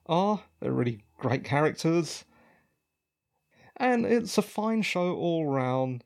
are. They're really great characters. And it's a fine show all round,